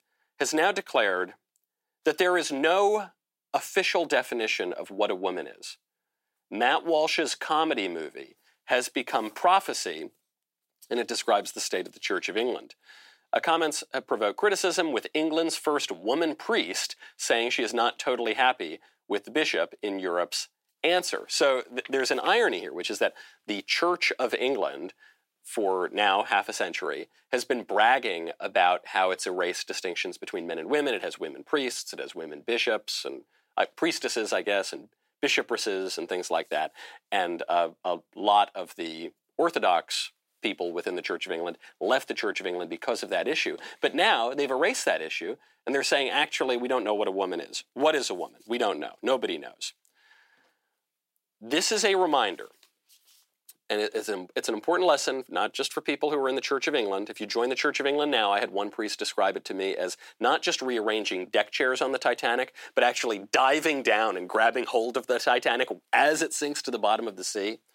has now declared that there is no official definition of what a woman is. Matt Walsh's comedy movie has become prophecy. And it describes the state of the Church of England. A comments uh, provoked criticism with England's first woman priest saying she is not totally happy with the bishop in Europe's answer. So th- there's an irony here, which is that the Church of England, for now half a century, has been bragging about how it's erased distinctions between men and women. It has women priests, it has women bishops and uh, priestesses, I guess, and bishopresses and things like that. And uh, a lot of the Orthodox. People within the Church of England left the Church of England because of that issue. But now they've erased that issue and they're saying, actually, we don't know what a woman is. What is a woman? We don't know. Nobody knows. This is a reminder, and it's an important lesson, not just for people who are in the Church of England. If you join the Church of England now, I had one priest describe it to me as not just rearranging deck chairs on the Titanic, but actually diving down and grabbing hold of the Titanic as it sinks to the bottom of the sea.